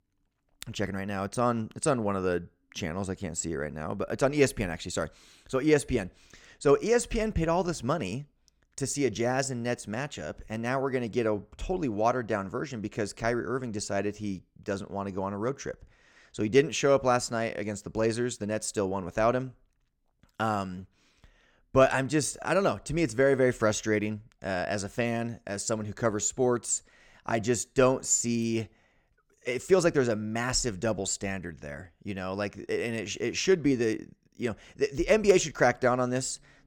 i'm checking right now it's on it's on one of the channels i can't see it right now but it's on espn actually sorry so espn so espn paid all this money to see a jazz and nets matchup and now we're going to get a totally watered down version because kyrie irving decided he doesn't want to go on a road trip so he didn't show up last night against the blazers the nets still won without him Um, but i'm just i don't know to me it's very very frustrating uh, as a fan as someone who covers sports i just don't see it feels like there's a massive double standard there, you know. Like, and it, sh- it should be the you know the, the NBA should crack down on this.